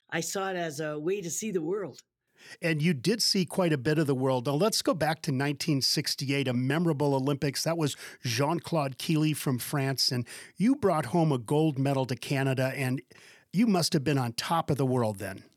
I saw it as a way to see the world. And you did see quite a bit of the world. Now, let's go back to 1968, a memorable Olympics. That was Jean Claude Keeley from France. And you brought home a gold medal to Canada. And you must have been on top of the world then.